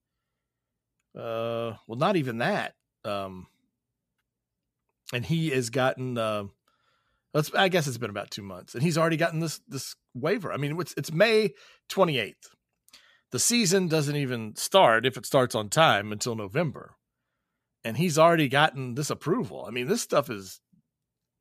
well not even that um and he has gotten uh let's i guess it's been about two months and he's already gotten this this waiver i mean it's, it's may 28th the season doesn't even start if it starts on time until november and he's already gotten this approval i mean this stuff is